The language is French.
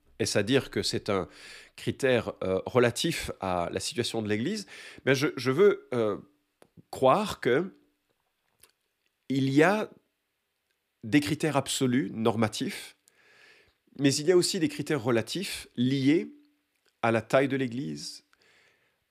que c'est un critère euh, relatif à la situation de l'église. Mais ben je, je veux euh, croire que il y a des critères absolus normatifs, mais il y a aussi des critères relatifs liés à la taille de l'église,